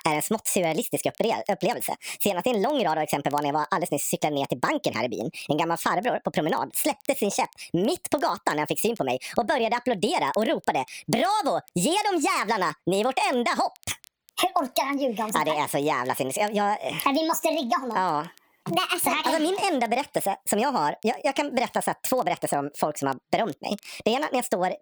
är en smått surrealistisk uppre- upplevelse. Senast i en lång rad av exempel var när jag var alldeles nyss cyklade ner till banken här i byn. En gammal farbror på promenad släppte sin käpp mitt på gatan när han fick syn på mig och började applådera och ropade. Bravo! Ge dem jävlarna! Ni är vårt enda hopp! Hur orkar han ljuga om sånt ja, det här? Det är så jävla sinnessjukt. Jag... Ja, vi måste rigga honom. Ja. Det är så här. Alltså, min enda berättelse som jag har, jag, jag kan berätta så här, två berättelser om folk som har berömt mig. Det är ena är när jag står